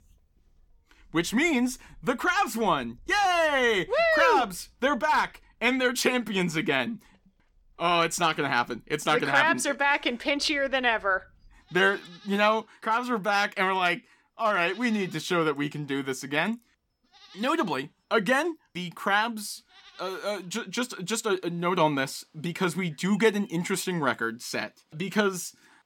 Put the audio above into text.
Which means the crabs won! Yay! Woo! Crabs, they're back, and they're champions again. Oh, it's not gonna happen. It's not the gonna happen. The crabs are back and pinchier than ever. They're, you know, crabs are back, and we're like, all right, we need to show that we can do this again. Notably, again, the crabs. Uh, uh, just, just, just a note on this because we do get an interesting record set because